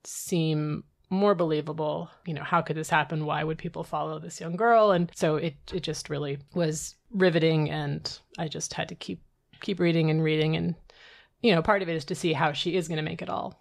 seem more believable. You know, how could this happen? Why would people follow this young girl? And so it it just really was riveting and I just had to keep Keep reading and reading, and you know, part of it is to see how she is going to make it all